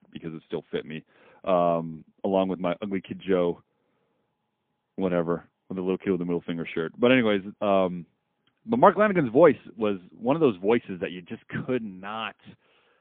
because it still fit me, um, along with my Ugly Kid Joe, whatever, with the little kid with the middle finger shirt. But, anyways, um, but Mark Lanigan's voice was one of those voices that you just could not